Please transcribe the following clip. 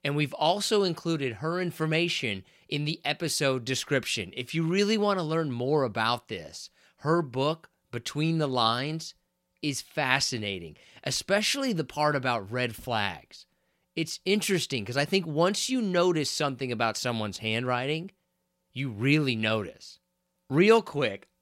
And we've also included her information in the episode description. If you really wanna learn more about this, her book, Between the Lines, is fascinating, especially the part about red flags. It's interesting because I think once you notice something about someone's handwriting, you really notice. Real quick,